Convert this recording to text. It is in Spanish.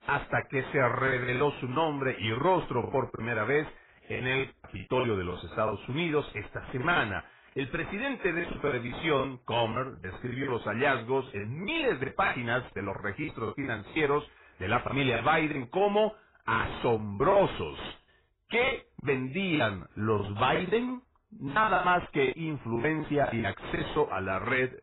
Hasta que se reveló su nombre y rostro por primera vez en el Capitolio de los Estados Unidos esta semana. El presidente de supervisión, Comer, describió los hallazgos en miles de páginas de los registros financieros de la familia Biden como asombrosos. ¿Qué vendían los Biden? Nada más que influencia y acceso a la red